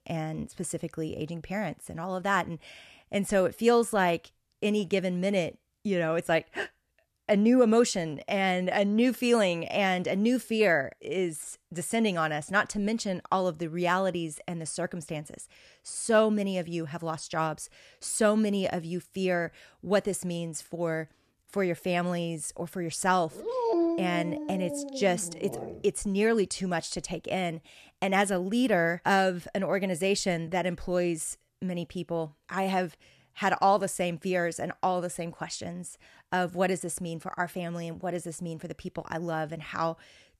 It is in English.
and specifically aging parents and all of that and and so it feels like any given minute, you know it's like. a new emotion and a new feeling and a new fear is descending on us not to mention all of the realities and the circumstances. So many of you have lost jobs, so many of you fear what this means for for your families or for yourself and and it's just it's it's nearly too much to take in. And as a leader of an organization that employs many people, I have had all the same fears and all the same questions of what does this mean for our family and what does this mean for the people I love and how